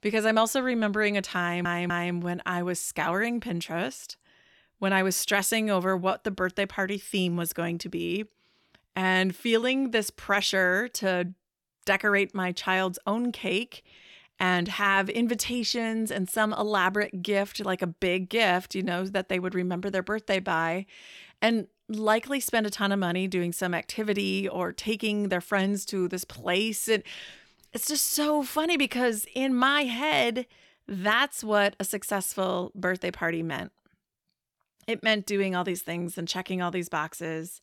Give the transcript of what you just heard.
because I'm also remembering a time when I was scouring Pinterest when I was stressing over what the birthday party theme was going to be. And feeling this pressure to decorate my child's own cake and have invitations and some elaborate gift, like a big gift, you know, that they would remember their birthday by and likely spend a ton of money doing some activity or taking their friends to this place. It, it's just so funny because, in my head, that's what a successful birthday party meant. It meant doing all these things and checking all these boxes.